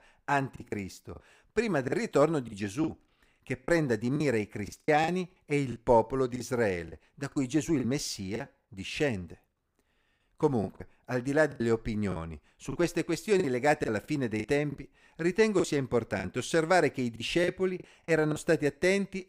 anticristo, prima del ritorno di Gesù, che prenda di mira i cristiani e il popolo di Israele, da cui Gesù il Messia discende. Comunque, al di là delle opinioni, su queste questioni legate alla fine dei tempi, ritengo sia importante osservare che i discepoli erano stati attenti